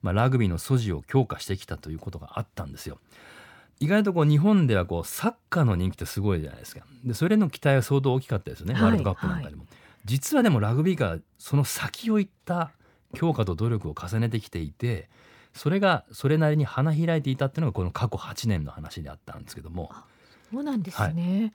まあラグビーの素地を強化してきたということがあったんですよ。意外とこう日本ではこうサッカーの人気ってすごいじゃないですか。でそれの期待は相当大きかったですよね、はい。ワールドカップなんかでも。はい、実はでもラグビーがその先を言った強化と努力を重ねてきていて。それがそれなりに花開いていたっていうのがこの過去8年の話であったんですけども。あそうなんですね。はい